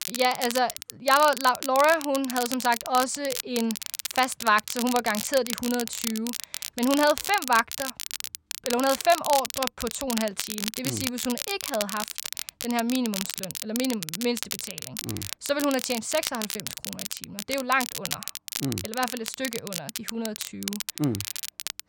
Ja, altså, jeg var, Laura, hun havde som sagt også en fast vagt, så hun var garanteret de 120. Men hun havde fem vagter eller hun havde fem år på to og på 2,5 timer. Det vil mm. sige, at hvis hun ikke havde haft den her minimumsløn, eller minimum, mindste betaling, mm. så ville hun have tjent 96 kroner i timer. Det er jo langt under, mm. eller i hvert fald et stykke under de 120. Mm.